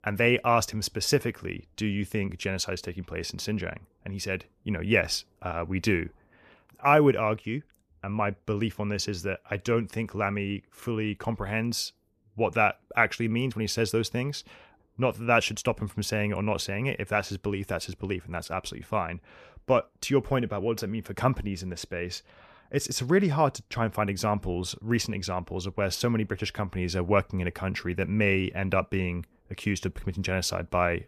and they asked him specifically do you think genocide is taking place in xinjiang and he said you know yes uh, we do i would argue and my belief on this is that i don't think lamy fully comprehends what that actually means when he says those things not that that should stop him from saying it or not saying it if that's his belief that's his belief and that's absolutely fine but to your point about what does that mean for companies in this space, it's, it's really hard to try and find examples, recent examples, of where so many British companies are working in a country that may end up being accused of committing genocide by